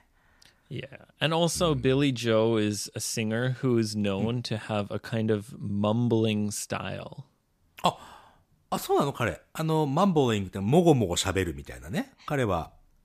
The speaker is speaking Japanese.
、yeah. e And also,Billy、うん、Joe is a singer who is known to have a kind of mumbling style. ああそうなの彼。あの、mumbling ってもごもご喋るみたいなね。彼は